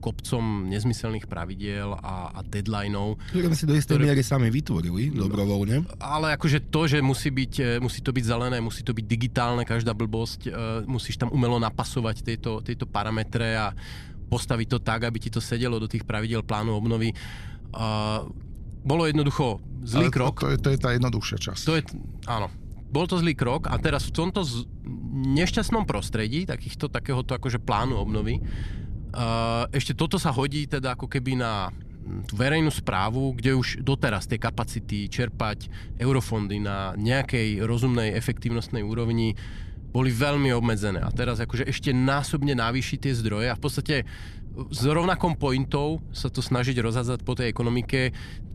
kopcom nezmyselných pravidiel a, a deadline-ov. si sami vytvorili, ktorý... Ale akože to, že musí, byť, musí to byť zelené, musí to byť digitálne, každá blbosť, musíš tam umelo napasovať tieto parametre a postaviť to tak, aby ti to sedelo do tých pravidel plánu obnovy. A... Bolo jednoducho zlý Ale to, krok. To, to, je, to je tá jednoduchšia časť. Je, áno. bol to zlý krok a teraz v tomto z, nešťastnom prostredí, takýchto takéhoto akože plánu obnovy, ešte toto sa hodí teda ako keby na tú verejnú správu, kde už doteraz tie kapacity čerpať eurofondy na nejakej rozumnej efektívnostnej úrovni boli veľmi obmedzené. A teraz akože ešte násobne navýši tie zdroje a v podstate s rovnakom pointou sa to snažiť rozhádzať po tej ekonomike